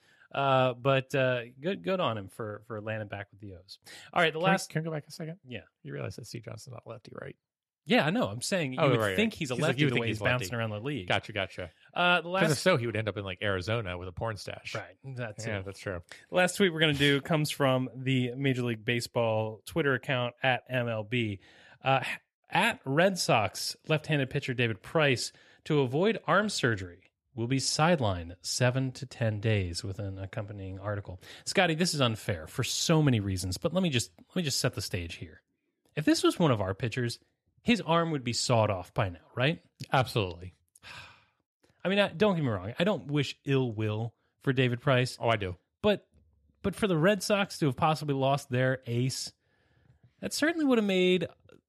Uh but uh good good on him for for landing back with the O's. All right, the can last we, can I go back a second? Yeah. You realize that Steve Johnson's not lefty, right? Yeah, I know. I'm saying you oh, would right, think right. he's a he's lefty like, you the way he's, he's bouncing lefty. around the league. Gotcha, gotcha. Kind uh, of so he would end up in like Arizona with a porn stash, right? that's Yeah, true. that's true. Last tweet we're going to do comes from the Major League Baseball Twitter account at MLB, uh, at Red Sox left-handed pitcher David Price to avoid arm surgery will be sidelined seven to ten days. With an accompanying article, Scotty, this is unfair for so many reasons. But let me just let me just set the stage here. If this was one of our pitchers, his arm would be sawed off by now, right? Absolutely i mean, don't get me wrong, i don't wish ill will for david price. oh, i do. but but for the red sox to have possibly lost their ace, that certainly would have made